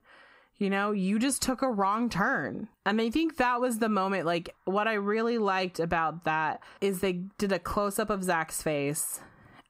You know, you just took a wrong turn. And I think that was the moment. Like, what I really liked about that is they did a close up of Zach's face.